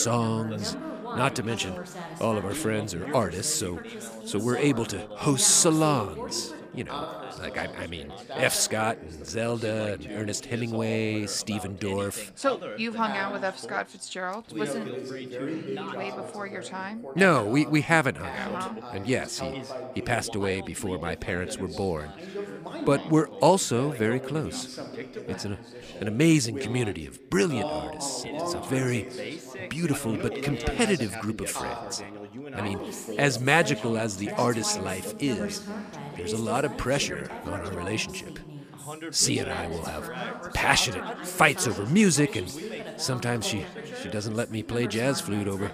songs, not to mention. All of our friends are artists, so, so we're able to host salons. You know, like I, I mean, F. Scott and Zelda and Ernest Hemingway, Stephen Dorff. So you've hung out with F. Scott Fitzgerald? Wasn't he way before your time? No, we we haven't hung out. Uh-huh. And yes, he he passed away before my parents were born, but we're also very close. Okay. It's an, an amazing community of brilliant artists, and it's a very beautiful but competitive group of friends. I mean, as magical as the artist's life is, there's a lot of pressure on our relationship. C and I will have passionate fights over music and sometimes she she doesn't let me play jazz flute over